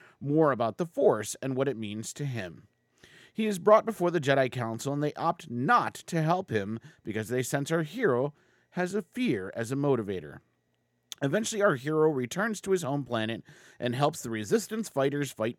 more about the Force and what it means to him. He is brought before the Jedi Council and they opt not to help him because they sense our hero has a fear as a motivator. Eventually, our hero returns to his home planet and helps the Resistance fighters